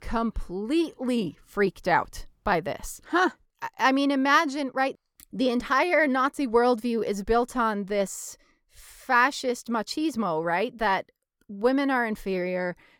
completely freaked out by this. Huh. I mean, imagine, right? The entire Nazi worldview is built on this fascist machismo, right? That women are inferior,